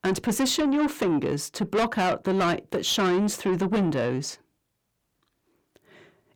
and position your fingers to block out the light that shines through the windows.